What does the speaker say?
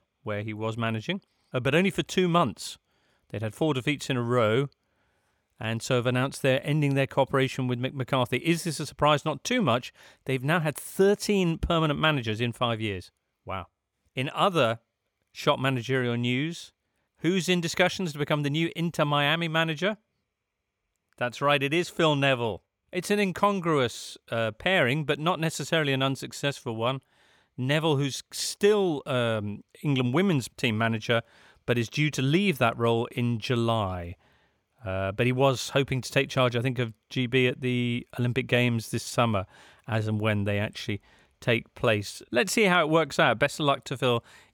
where he was managing. But only for two months. They'd had four defeats in a row and so have announced they're ending their cooperation with Mick McCarthy. Is this a surprise? Not too much. They've now had 13 permanent managers in five years. Wow. In other shop managerial news, who's in discussions to become the new Inter Miami manager? That's right, it is Phil Neville. It's an incongruous uh, pairing, but not necessarily an unsuccessful one. Neville, who's still um, England women's team manager, but is due to leave that role in July. Uh, but he was hoping to take charge, I think, of GB at the Olympic Games this summer, as and when they actually take place. Let's see how it works out. Best of luck to Phil,